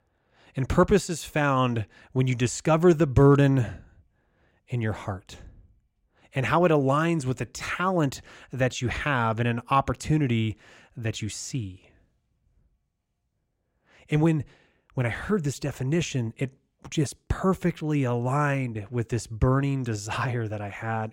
And purpose is found when you discover the burden in your heart and how it aligns with the talent that you have and an opportunity that you see. And when, when I heard this definition, it just perfectly aligned with this burning desire that i had